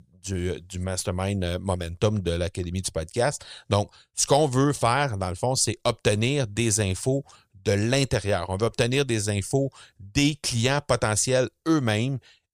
du du mastermind momentum de l'Académie du podcast. Donc ce qu'on veut faire dans le fond, c'est obtenir des infos de l'intérieur. On va obtenir des infos des clients potentiels eux-mêmes.